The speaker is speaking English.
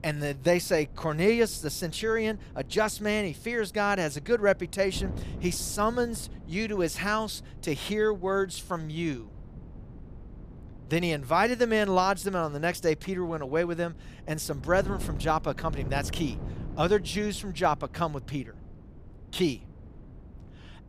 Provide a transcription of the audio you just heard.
And the, they say, "Cornelius, the centurion, a just man. He fears God. Has a good reputation. He summons you to his house to hear words from you." Then he invited them in, lodged them, and on the next day, Peter went away with him and some brethren from Joppa accompanied him. That's key. Other Jews from Joppa come with Peter, key.